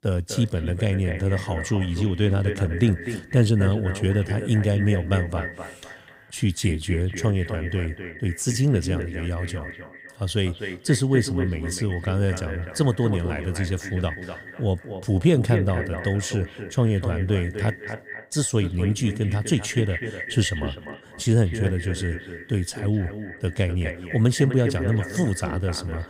的基本的概念，它的好处以及我对它的肯定。但是呢，我觉得它应该没有办法去解决创业团队。对资金的这样的一个要求啊，所以这是为什么每一次我刚才讲这么多年来的这些辅导，我普遍看到的都是创业团队他之所以凝聚跟他最缺的是什么？其实很缺的就是对财务的概念。我们先不要讲那么复杂的什